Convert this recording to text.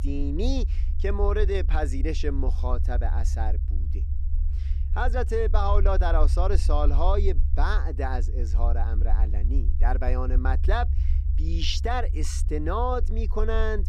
دینی که مورد پذیرش مخاطب اثر بوده حضرت بحالا در آثار سالهای بعد از اظهار امر علنی در بیان مطلب بیشتر استناد می کنند